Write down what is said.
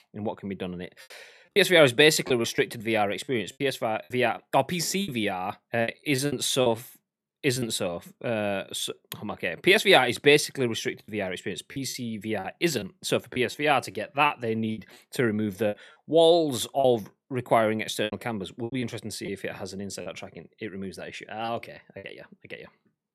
and what can be done on it. PSVR is basically a restricted VR experience. PSVR, VR, or PC VR uh, isn't so. F- isn't so. Uh, so okay. psvr is basically restricted vr experience pc vr isn't so for psvr to get that they need to remove the walls of requiring external cameras we'll be interested to see if it has an inside out tracking it removes that issue okay i get you i get you